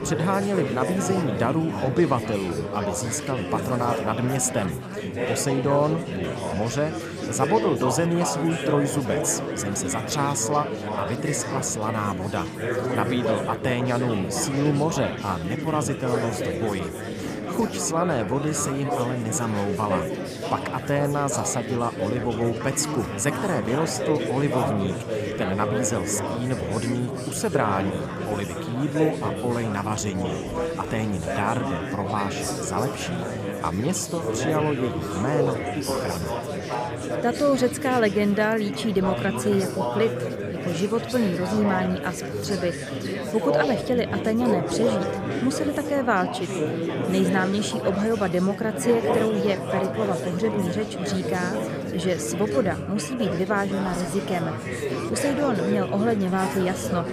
předháněli v nabízení darů obyvatelům, aby získali patronát nad městem. Poseidon, bůh moře, zabodl do země svůj trojzubec, zem se zatřásla a vytryskla slaná voda. Nabídl Atéňanům sílu moře a neporazitelnost v boji. Chuť slané vody se jim ale nezamlouvala. Pak Aténa zasadila olivovou pecku, ze které vyrostl olivovník, ten nabízel stín vhodný k usebrání, olivy k jídlu a olej na vaření. Aténin dár byl prohlášen za lepší a město přijalo její jméno i ochranu. Tato řecká legenda líčí demokracii jako klid jako život plný rozjímání a spotřeby. Pokud ale chtěli Ateňané přežít, museli také válčit. Nejznámější obhajoba demokracie, kterou je Periklova pohřební řeč, říká, že svoboda musí být vyvážena rizikem. Poseidon měl ohledně války jasno,